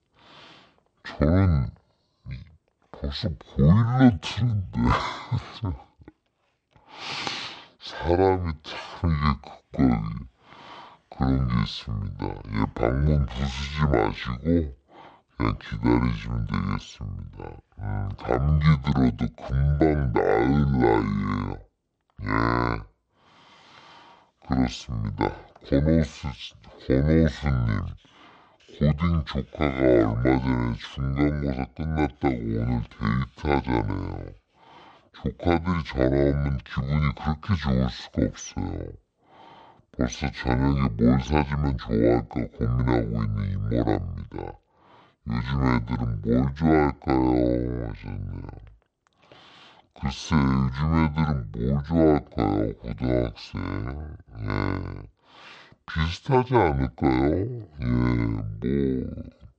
저는 벌써 보일러 트는데. 사람이 참 이게 극과이 그런 게 있습니다. 예, 방문 부수지 마시고, 그냥 기다리시면 되겠습니다. 음, 감기 들어도 금방 나을 나이에요. 예. 그렇습니다. 권호수, 권호수님. 고딩 조카가 얼마 전에 중간고사 끝났다고 오늘 데이트하잖아요. 조카들이 전화오면 기분이 그렇게 좋을 수가 없어요. 벌써 저녁에 뭘 사주면 좋아할까 고민하고 있는 이모랍니다. 요즘 애들은 뭘 좋아할까요? 하셨네요. 글쎄 요즘 애들은 뭘 좋아할까요 고등학생? 예 비슷하지 않을까요? 예뭐